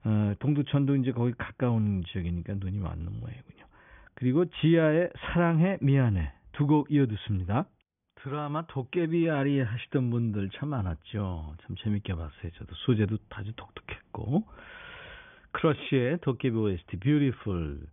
동두천도 이제 거기 가까운 지역이니까 눈이 많는 모양이군요. 그리고 지하의 사랑해, 미안해. 두곡 이어듣습니다. 드라마 도깨비 아리 하시던 분들 참 많았죠. 참 재밌게 봤어요. 저도 소재도 아주 독특했고. 크러쉬의 도깨비 OST, Beautiful.